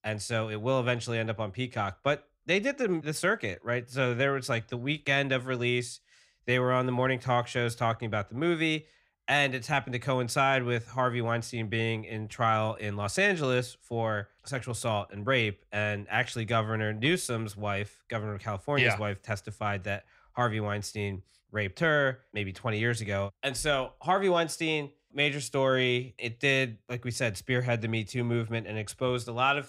And so it will eventually end up on Peacock. But they did the the circuit, right? So there was like the weekend of release. They were on the morning talk shows talking about the movie. And it's happened to coincide with Harvey Weinstein being in trial in Los Angeles for sexual assault and rape. And actually Governor Newsom's wife, Governor of California's yeah. wife, testified that, Harvey Weinstein raped her maybe 20 years ago. And so, Harvey Weinstein, major story. It did, like we said, spearhead the Me Too movement and exposed a lot of